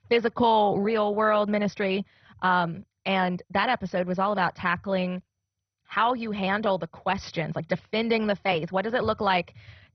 physical, real world ministry. Um, and that episode was all about tackling. How you handle the questions, like defending the faith. What does it look like